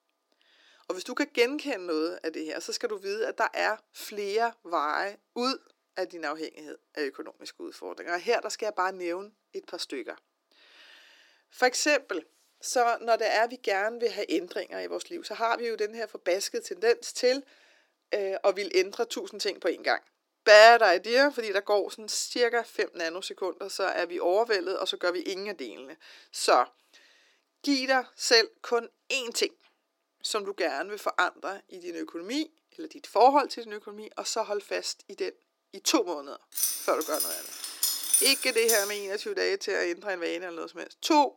Og hvis du kan genkende noget af det her, så skal du vide, at der er flere veje ud af din afhængighed af økonomiske udfordringer. Og her der skal jeg bare nævne et par stykker. For eksempel, så når det er, at vi gerne vil have ændringer i vores liv, så har vi jo den her forbaskede tendens til øh, at vil ændre tusind ting på én gang. Bad idea, fordi der går sådan cirka 5 nanosekunder, så er vi overvældet, og så gør vi ingen af delene. Så giv dig selv kun én ting som du gerne vil forandre i din økonomi, eller dit forhold til din økonomi, og så holde fast i den i to måneder, før du gør noget andet. Ikke det her med 21 dage til at ændre en vane eller noget som helst. To